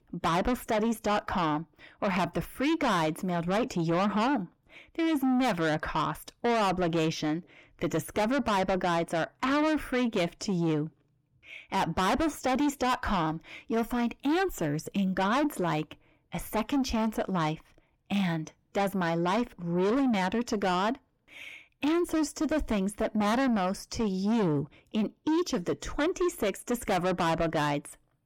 BibleStudies.com, or have the free guides mailed right to your home. There is never a cost or obligation. The Discover Bible Guides are our free gift to you. At BibleStudies.com, you'll find answers in guides like A Second Chance at Life and Does My Life Really Matter to God? Answers to the things that matter most to you in each of the 26 Discover Bible Guides.